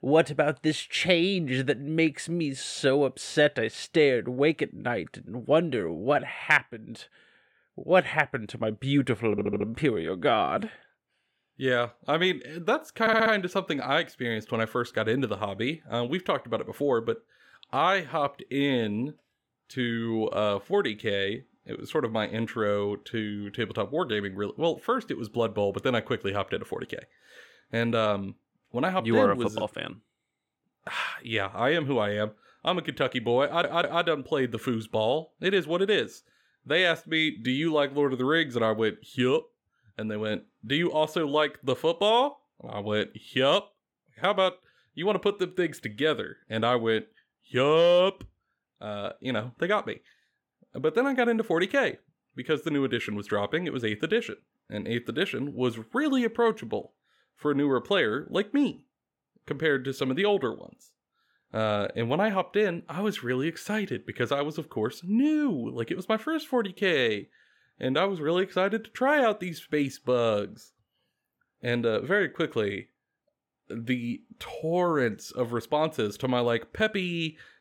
what about this change that makes me so upset I stared awake at night and wonder what happened what happened to my beautiful imperial god yeah I mean that's kind of something I experienced when I first got into the hobby uh, we've talked about it before but I hopped in to uh, 40k it was sort of my intro to tabletop wargaming really well at first it was blood bowl but then I quickly hopped into 40k and um, when I hopped in, you are in, a football was... fan yeah i am who i am i'm a kentucky boy i done played the foosball it is what it is they asked me do you like lord of the rings and i went yep and they went do you also like the football i went yep how about you want to put them things together and i went "Yup." uh you know they got me. but then i got into 40k because the new edition was dropping it was 8th edition and 8th edition was really approachable for a newer player like me compared to some of the older ones. Uh, and when i hopped in i was really excited because i was of course new like it was my first 40k and i was really excited to try out these space bugs and uh, very quickly the torrents of responses to my like peppy